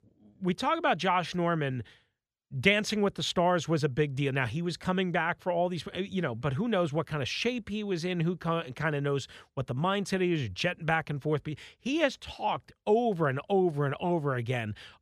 we talk about Josh Norman dancing with the stars was a big deal. Now he was coming back for all these, you know, but who knows what kind of shape he was in, who kind of knows what the mindset is, jetting back and forth. He has talked over and over and over again